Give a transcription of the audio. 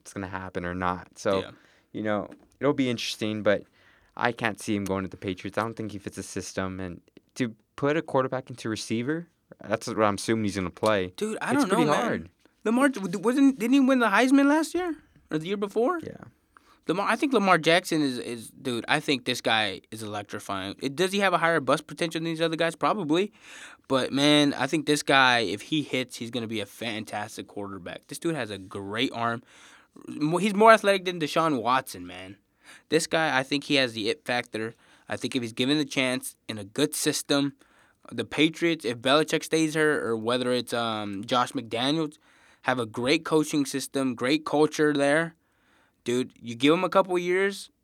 it's gonna happen or not. So yeah. you know, it'll be interesting, but. I can't see him going to the Patriots. I don't think he fits the system, and to put a quarterback into receiver—that's what I'm assuming he's going to play. Dude, I it's don't know. The March didn't he win the Heisman last year or the year before? Yeah. Lamar, I think Lamar Jackson is is dude. I think this guy is electrifying. It, does he have a higher bust potential than these other guys? Probably, but man, I think this guy—if he hits—he's going to be a fantastic quarterback. This dude has a great arm. He's more athletic than Deshaun Watson, man. This guy, I think he has the it factor. I think if he's given the chance in a good system, the Patriots, if Belichick stays here or whether it's um, Josh McDaniels, have a great coaching system, great culture there. Dude, you give him a couple years